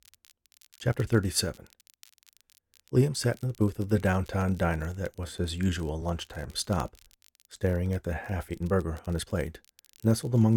chapter thirty seven liam sat in the booth of the downtown diner that was his usual lunchtime stop staring at the half eaten burger on his plate nestled